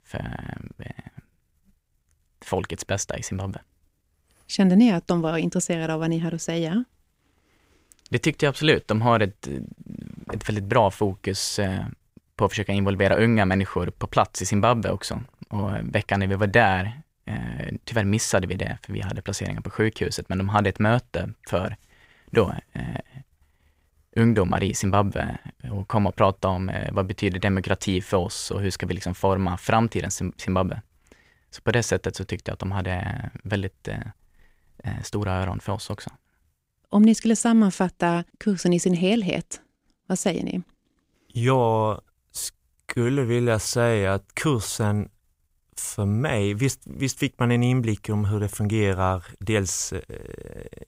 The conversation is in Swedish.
för eh, folkets bästa i Zimbabwe. Kände ni att de var intresserade av vad ni hade att säga? Det tyckte jag absolut. De har ett, ett väldigt bra fokus på att försöka involvera unga människor på plats i Zimbabwe också. Och veckan när vi var där, tyvärr missade vi det, för vi hade placeringar på sjukhuset, men de hade ett möte för då, eh, ungdomar i Zimbabwe och kom och pratade om eh, vad betyder demokrati för oss och hur ska vi liksom forma framtiden i Zimbabwe? Så på det sättet så tyckte jag att de hade väldigt eh, stora öron för oss också. Om ni skulle sammanfatta kursen i sin helhet, vad säger ni? Jag skulle vilja säga att kursen för mig, visst, visst fick man en inblick om hur det fungerar, dels